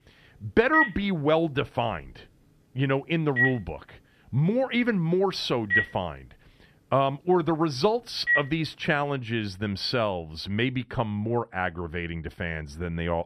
better be well defined, you know, in the rule book. More, even more so defined, um, or the results of these challenges themselves may become more aggravating to fans than they all